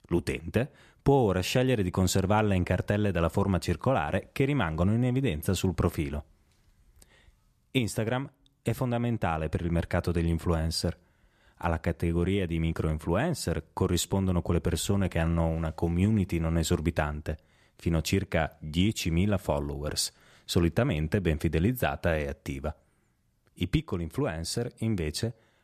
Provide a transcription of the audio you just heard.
L'utente può ora scegliere di conservarla in cartelle dalla forma circolare che rimangono in evidenza sul profilo. Instagram è fondamentale per il mercato degli influencer. Alla categoria di micro influencer corrispondono quelle persone che hanno una community non esorbitante, fino a circa 10.000 followers, solitamente ben fidelizzata e attiva. I piccoli influencer, invece,